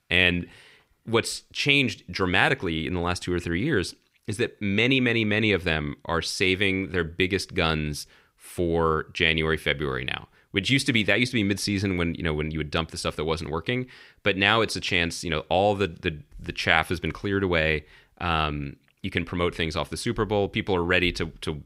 and what's changed dramatically in the last two or 3 years is that many many many of them are saving their biggest guns for january february now which used to be that used to be midseason when you know when you would dump the stuff that wasn't working, but now it's a chance you know all the the, the chaff has been cleared away. Um, you can promote things off the Super Bowl. People are ready to to